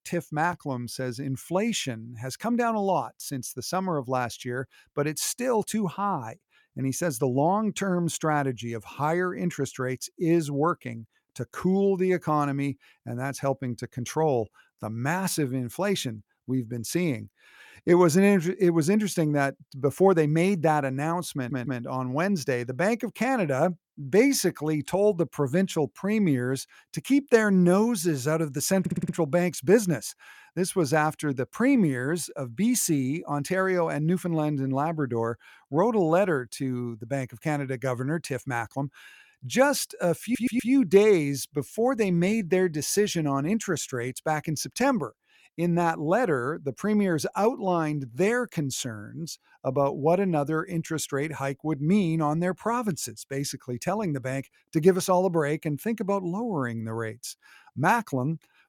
Tiff Macklem, says inflation has come down a lot since the summer of last year, but it's still too high. And he says the long term strategy of higher interest rates is working. To cool the economy, and that's helping to control the massive inflation we've been seeing. It was, an, it was interesting that before they made that announcement on Wednesday, the Bank of Canada basically told the provincial premiers to keep their noses out of the central bank's business. This was after the premiers of BC, Ontario, and Newfoundland and Labrador wrote a letter to the Bank of Canada governor, Tiff Macklem. Just a few days before they made their decision on interest rates back in September. In that letter, the premiers outlined their concerns about what another interest rate hike would mean on their provinces, basically telling the bank to give us all a break and think about lowering the rates. Macklin